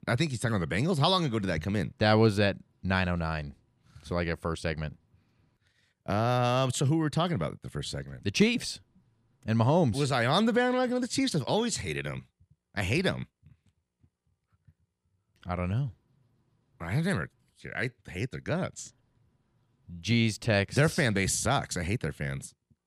I think he's talking about the Bengals. How long ago did that come in? That was at 909 so like a first segment. Um. Uh, so who were we talking about at the first segment? The Chiefs and Mahomes. Was I on the bandwagon with the Chiefs? I've always hated them. I hate them. I don't know. I have never. I hate their guts. Geez Tex Their fan base sucks. I hate their fans.